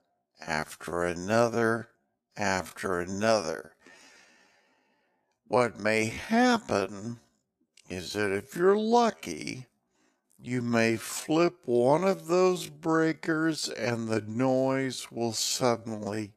after another after another. What may happen is that if you're lucky, you may flip one of those breakers and the noise will suddenly